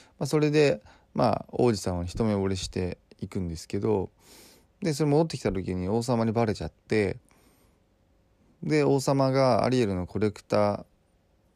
まあ、それで、まあ、王子様に一目惚れしていくんですけどでそれ戻ってきた時に王様にバレちゃってで王様がアリエルのコレクタ